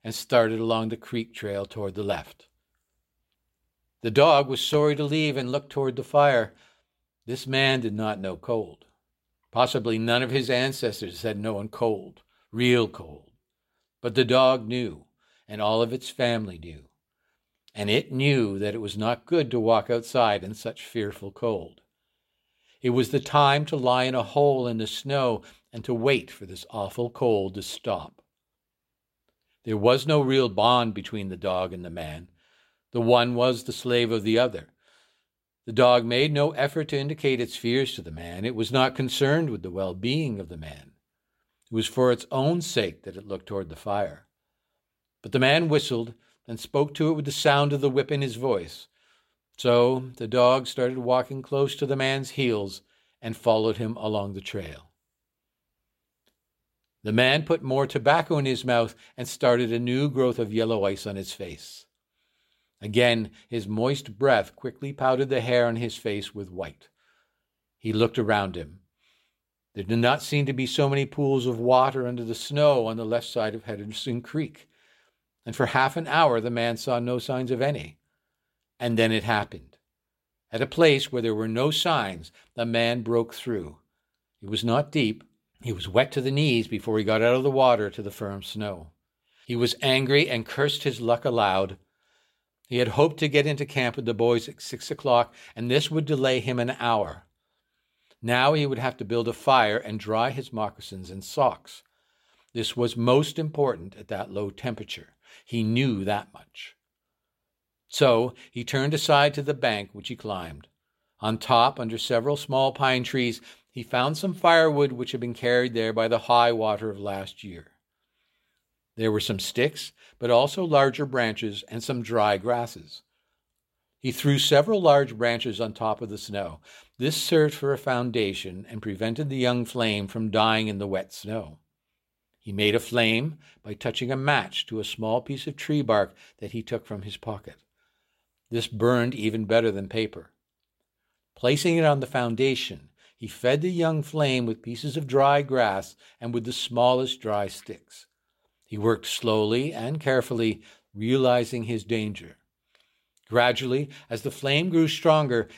and started along the creek trail toward the left. The dog was sorry to leave and looked toward the fire. This man did not know cold. Possibly none of his ancestors had known cold, real cold. But the dog knew, and all of its family knew. And it knew that it was not good to walk outside in such fearful cold. It was the time to lie in a hole in the snow and to wait for this awful cold to stop. There was no real bond between the dog and the man. The one was the slave of the other. The dog made no effort to indicate its fears to the man. It was not concerned with the well being of the man. It was for its own sake that it looked toward the fire. But the man whistled and spoke to it with the sound of the whip in his voice. So the dog started walking close to the man's heels and followed him along the trail. The man put more tobacco in his mouth and started a new growth of yellow ice on his face. Again, his moist breath quickly powdered the hair on his face with white. He looked around him. There did not seem to be so many pools of water under the snow on the left side of Henderson Creek, and for half an hour the man saw no signs of any. And then it happened. At a place where there were no signs, the man broke through. It was not deep. He was wet to the knees before he got out of the water to the firm snow. He was angry and cursed his luck aloud. He had hoped to get into camp with the boys at six o'clock, and this would delay him an hour. Now he would have to build a fire and dry his moccasins and socks. This was most important at that low temperature. He knew that much. So he turned aside to the bank which he climbed. On top, under several small pine trees, he found some firewood which had been carried there by the high water of last year. There were some sticks, but also larger branches and some dry grasses. He threw several large branches on top of the snow. This served for a foundation and prevented the young flame from dying in the wet snow. He made a flame by touching a match to a small piece of tree bark that he took from his pocket. This burned even better than paper. Placing it on the foundation, he fed the young flame with pieces of dry grass and with the smallest dry sticks. He worked slowly and carefully, realizing his danger. Gradually, as the flame grew stronger,